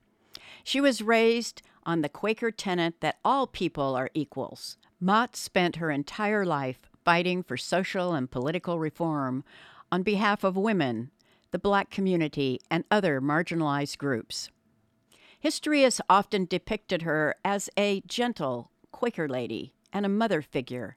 She was raised on the Quaker tenet that all people are equals. Mott spent her entire life fighting for social and political reform on behalf of women, the Black community, and other marginalized groups. History has often depicted her as a gentle Quaker lady and a mother figure.